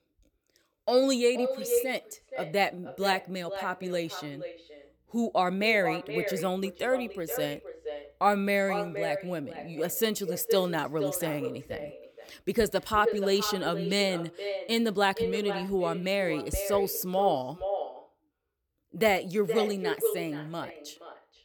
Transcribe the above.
only 80% of that black male population Who are married, which is only 30%, are marrying black women. You essentially still not really saying anything because the population of men in the black community who are married is so small that you're really not saying much.